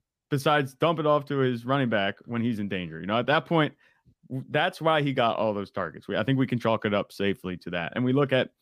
besides dump it off to his running back when he's in danger you know at that point that's why he got all those targets we, i think we can chalk it up safely to that and we look at